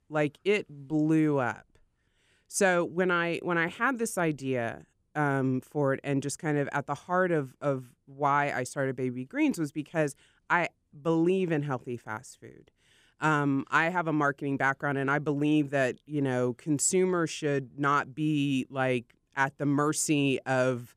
like it blew up. So when I when I had this idea um, for it, and just kind of at the heart of of why I started Baby Greens was because I believe in healthy fast food. Um, I have a marketing background and I believe that you know consumers should not be like at the mercy of,